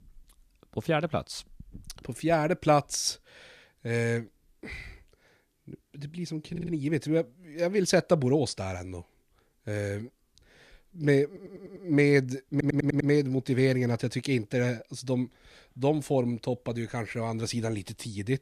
På fjärde plats? På fjärde plats... Eh, det blir som knivigt. Jag vill sätta Borås där ändå. Med, med, med motiveringen att jag tycker inte det, alltså de De form toppade ju kanske å andra sidan lite